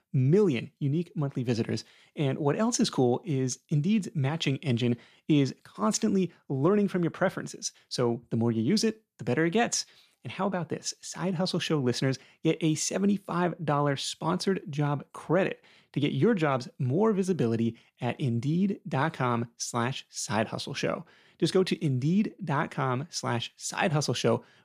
million unique monthly visitors. And what else is cool is Indeed's matching engine is constantly learning from your preferences. So the more you use it, the better it gets and how about this side hustle show listeners get a $75 sponsored job credit to get your jobs more visibility at indeed.com slash side hustle show just go to indeed.com slash side hustle show